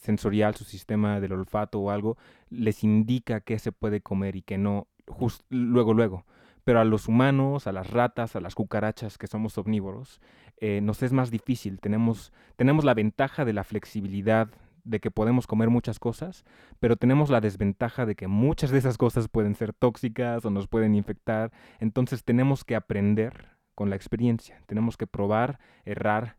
sensorial, su sistema del olfato o algo, les indica qué se puede comer y qué no, just, luego, luego. Pero a los humanos, a las ratas, a las cucarachas que somos omnívoros, eh, nos es más difícil. Tenemos, tenemos la ventaja de la flexibilidad de que podemos comer muchas cosas, pero tenemos la desventaja de que muchas de esas cosas pueden ser tóxicas o nos pueden infectar. Entonces tenemos que aprender con la experiencia. Tenemos que probar, errar